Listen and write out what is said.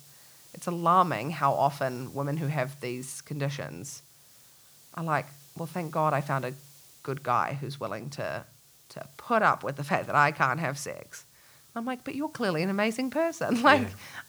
it's alarming how often women who have these conditions are like, well thank god I found a good guy who's willing to to put up with the fact that I can't have sex. And I'm like, but you're clearly an amazing person. Like